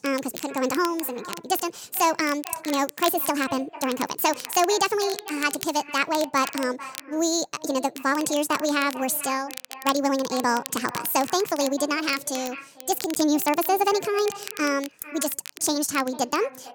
we, you know, the volunteers that we have were still ready, willing, and able to help us. So thankfully, we did not have to discontinue services of any kind. Um, we just changed how we did them.